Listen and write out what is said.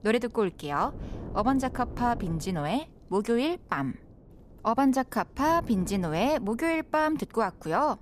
노래 듣고 올게요. 어반자카파 빈지노의 목요일 밤. 어반자카파 빈지노의 목요일 밤 듣고 왔고요.